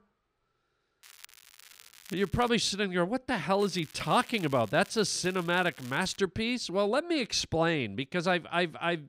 you're probably sitting there. What the hell is he talking about? That's a cinematic masterpiece. Well, let me explain because I've I've